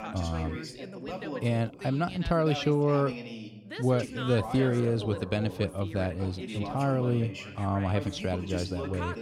and I'm not entirely sure what the theory is, what the benefit of that is entirely. Um, I haven't strategized that way,